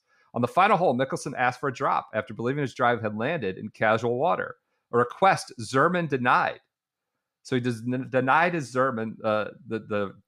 On the final hole, Mickelson asked for a drop after believing his drive had landed in casual water, a request Zerman denied. So he denied his Zerman uh, the, the